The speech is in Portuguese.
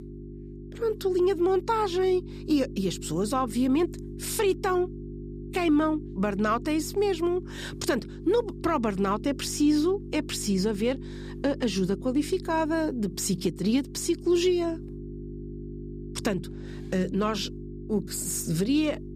Pronto, linha de montagem. E, e as pessoas, obviamente, fritam, queimam. Burnout é isso mesmo. Portanto, no, para o burnout é preciso, é preciso haver ajuda qualificada de psiquiatria, de psicologia. Portanto, nós, o que se deveria